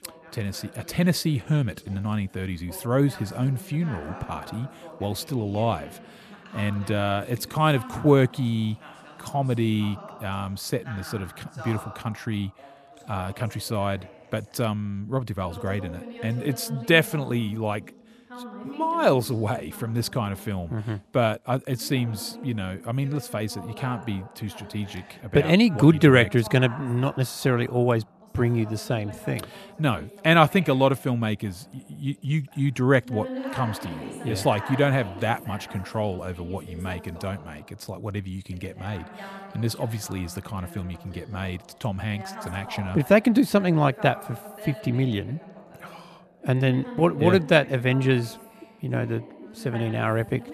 Tennessee, a tennessee hermit in the 1930s who throws his own funeral party while still alive and uh, it's kind of quirky comedy um, set in the sort of c- beautiful country uh, countryside but um, robert duvall's great in it and it's definitely like miles away from this kind of film mm-hmm. but uh, it seems you know i mean let's face it you can't be too strategic about but any what good you director direct. is going to not necessarily always bring you the same thing. No. And I think a lot of filmmakers you you, you direct what comes to you. Yeah. It's like you don't have that much control over what you make and don't make. It's like whatever you can get made. And this obviously is the kind of film you can get made. It's Tom Hanks, it's an actioner. But if they can do something like that for fifty million and then what what yeah. did that Avengers, you know, the seventeen hour epic,